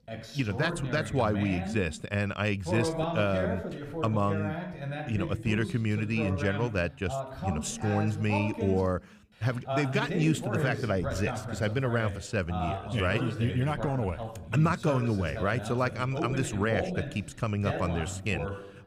you know that's that's why we exist, and I exist um, among you know, a theater community in general that just, you know, scorns me or have they've gotten used to the fact that I exist because I've been around for seven years, yeah, right? You, you're not going away. I'm not going away. Right. So like I'm, I'm this rash that keeps coming up on their skin.